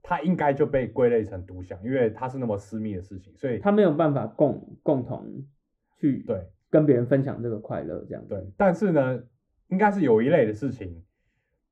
它应该就被归类成独享，因为它是那么私密的事情，所以他没有办法共共同去对。跟别人分享这个快乐，这样对。但是呢，应该是有一类的事情，